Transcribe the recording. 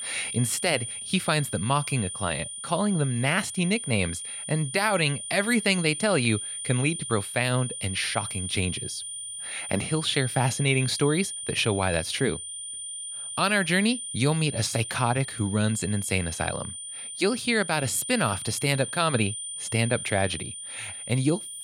instead, he finds that mocking a client calling them nasty nicknames and doubting everything they tell you can lead to profound and shocking changes and he'll share fascinating stories that show why that's true on our journey you'll meet a psychotic who runs an insane asylum you'll hear about a spin-off to stand-up comedy stand up tragedy and you'll